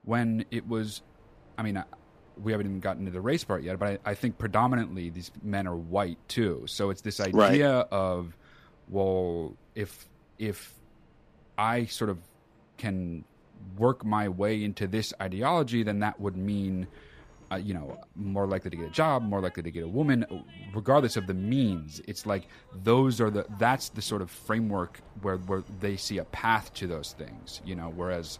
When it was, I mean, I, we haven't even gotten to the race part yet, but I, I think predominantly these men are white too. So it's this idea right. of, well, if if I sort of can work my way into this ideology, then that would mean. You know, more likely to get a job, more likely to get a woman, regardless of the means. It's like those are the—that's the sort of framework where where they see a path to those things. You know, whereas